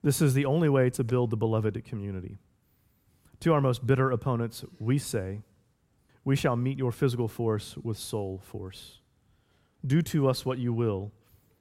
This is the only way to build the beloved community. To our most bitter opponents, we say, we shall meet your physical force with soul force. Do to us what you will,